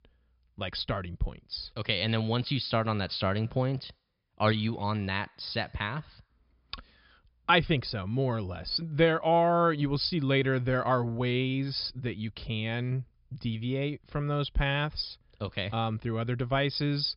like starting points okay and then once you start on that starting point are you on that set path? I think so, more or less. There are, you will see later there are ways that you can deviate from those paths. okay um, through other devices.